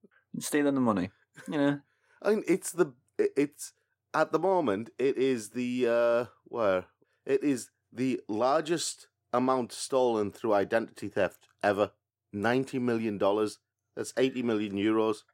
stealing the money. You know? I mean, it's the. It's at the moment. It is the uh, where it is the largest amount stolen through identity theft ever. Ninety million dollars. That's eighty million euros.